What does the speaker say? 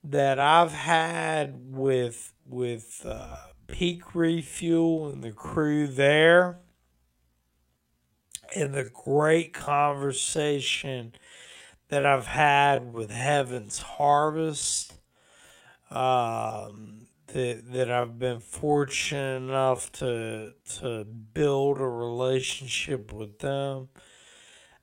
That I've had with with uh, Peak Refuel and the crew there, and the great conversation that I've had with Heaven's Harvest, um, that, that I've been fortunate enough to, to build a relationship with them.